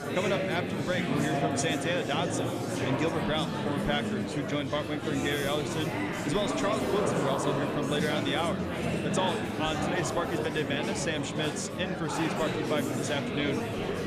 coming up after the break, we'll hear from Santana Dotson and Gilbert Brown, the former Packers who joined Bart Winkler and Gary Ellison, as well as Charles Woodson. We're we'll also here from later on in the hour. That's all on today's Sparky's Midday Madness. Sam Schmitz in for C. Sparky fight for this afternoon.